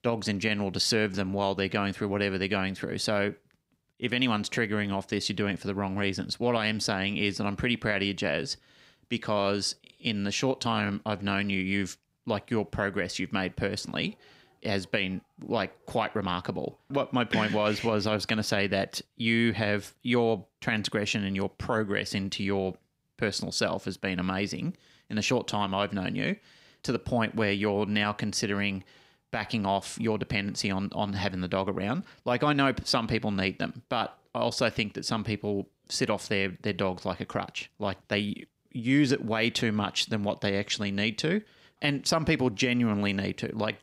dogs in general to serve them while they're going through whatever they're going through. So if anyone's triggering off this, you're doing it for the wrong reasons. What I am saying is that I'm pretty proud of you, jazz, because in the short time I've known you, you've like your progress you've made personally has been like quite remarkable. What my point was was I was going to say that you have your transgression and your progress into your personal self has been amazing in the short time I've known you to the point where you're now considering backing off your dependency on on having the dog around. Like I know some people need them, but I also think that some people sit off their their dogs like a crutch. Like they use it way too much than what they actually need to. And some people genuinely need to like